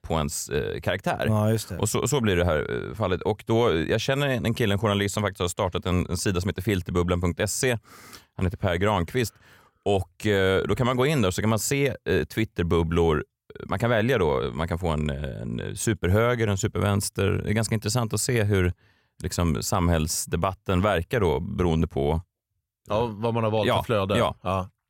på ens eh, karaktär. Ja, just det. Och så, så blir det här fallet. Och då, jag känner en kille, en journalist, som faktiskt har startat en, en sida som heter filterbubblan.se. Han heter Per Granqvist. Och, eh, då kan man gå in där och så kan man se eh, Twitterbubblor man kan välja då. Man kan få en, en superhöger, en supervänster. Det är ganska intressant att se hur liksom, samhällsdebatten verkar då beroende på... Ja, vad man har valt ja, för flöde. Ja.